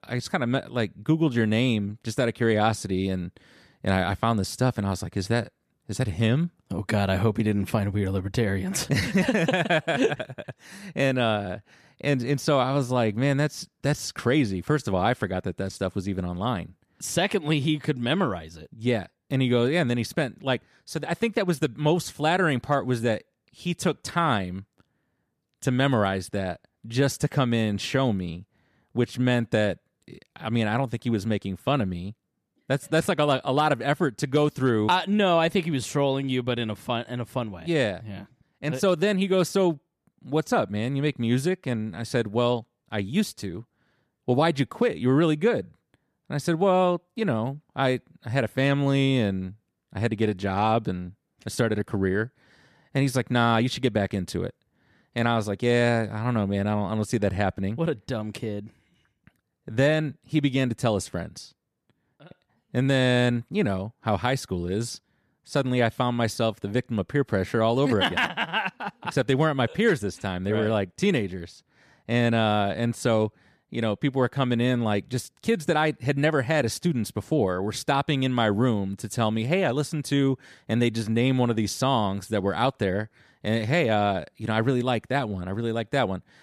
i just kind of met like googled your name just out of curiosity and and I, I found this stuff and i was like is that is that him oh god i hope he didn't find we are libertarians and uh and and so i was like man that's that's crazy first of all i forgot that that stuff was even online secondly he could memorize it yeah and he goes, yeah, and then he spent, like, so th- I think that was the most flattering part was that he took time to memorize that just to come in and show me, which meant that, I mean, I don't think he was making fun of me. That's, that's like, a lot of effort to go through. Uh, no, I think he was trolling you, but in a fun, in a fun way. Yeah. Yeah. And it- so then he goes, so what's up, man? You make music? And I said, well, I used to. Well, why'd you quit? You were really good. I said, well, you know, I, I had a family and I had to get a job and I started a career. And he's like, nah, you should get back into it. And I was like, yeah, I don't know, man. I don't, I don't see that happening. What a dumb kid. Then he began to tell his friends. And then, you know, how high school is, suddenly I found myself the victim of peer pressure all over again. Except they weren't my peers this time. They right. were like teenagers. and uh, And so you know people were coming in like just kids that i had never had as students before were stopping in my room to tell me hey i listened to and they just name one of these songs that were out there and hey uh, you know i really like that one i really like that one